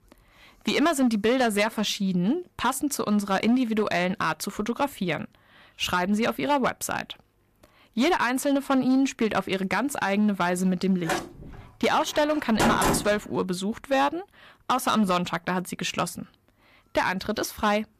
Wie immer sind die Bilder sehr verschieden, passend zu unserer individuellen Art zu fotografieren. Schreiben Sie auf Ihrer Website. Jede einzelne von ihnen spielt auf ihre ganz eigene Weise mit dem Licht. Die Ausstellung kann immer ab 12 Uhr besucht werden, außer am Sonntag, da hat sie geschlossen. Der Eintritt ist frei.